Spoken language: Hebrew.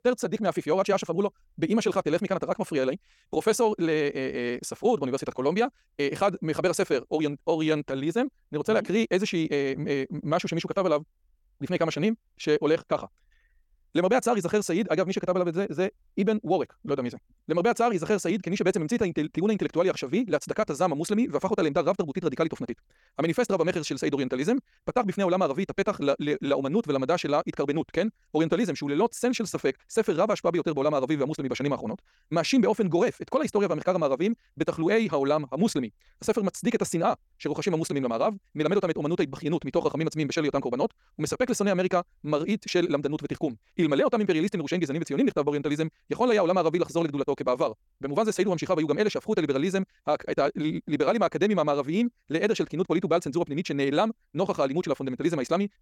צדיק מהאפיפיור, עד שאשף אמרו לו, באמא שלך תלך מכאן, אתה רק מפריע אליי. פרופסור לספרות באוניברסיטת קולומביה, אחד מחבר הספר, אוריינטליזם. אני רוצה mm-hmm. להקריא איזשהו משהו שמישהו כתב עליו לפני כמה שנים, שהולך ככה. למרבה הצער ייזכר סעיד, אגב מי שכתב עליו את זה זה אבן וורק, לא יודע מי זה. למרבה הצער ייזכר סעיד כמי שבעצם המציא את הטיעון האינטלקטואלי העכשווי להצדקת הזעם המוסלמי והפך אותה לעמדה רב תרבותית רדיקלית אופנתית. המניפסט רב המכר של סעיד אוריינטליזם פתח בפני העולם הערבי את הפתח ל- ל- ל- לאומנות ולמדע של ההתקרבנות, כן? אוריינטליזם שהוא ללא צן של ספק ספר רב ההשפעה ביותר בעולם הערבי והמוסלמי בשנים האחרונות. מאשים באופן גורף את כל ההיסטוריה והמחקר המערבים בתחלואי העולם המוסלמי. הספר מצדיק את השנאה שרוחשים המוסלמים למערב, מלמד אותם את אומנות ההתבכיינות מתוך חכמים עצמים בשל היותם קורבנות, ומספק לשונאי אמריקה מראית של למדנות ותחכום. אלמלא אותם אימפריאליסטים מרושעים גזענים וציונים נכתב באוריינטליזם, יכול היה העולם הערבי לחזור לגדולתו כבעבר. במובן זה סעיד וממשיכיו היו גם אלה שהפכו את הליברליזם, את הליברלים האקדמיים המערביים לעדר של תקינות פוליטית ובעל צנזורה פנימית שנעלם נוכח האלימות של הפונדמנטליזם האסלאמי